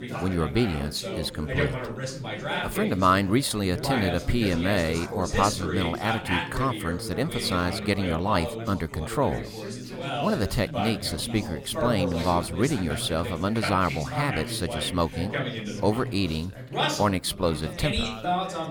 when your obedience is complete. A friend of mine recently attended a PMA, or Positive Mental Attitude, conference that emphasized getting your life under control. One of the techniques the speaker explained involves ridding yourself of undesirable habits such as smoking, overeating, or an explosive temper.